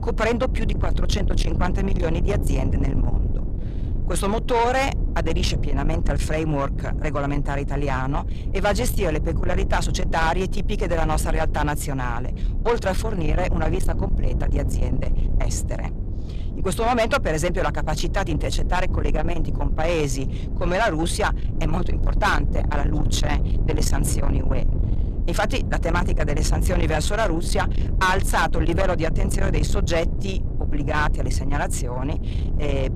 coprendo più di 450 milioni di aziende nel mondo. Questo motore aderisce pienamente al framework regolamentare italiano e va a gestire le peculiarità societarie tipiche della nostra realtà nazionale, oltre a fornire una vista completa di aziende estere. In questo momento, per esempio, la capacità di intercettare collegamenti con paesi come la Russia è molto importante alla luce delle sanzioni UE. Infatti la tematica delle sanzioni verso la Russia ha alzato il livello di attenzione dei soggetti obbligati alle segnalazioni, eh,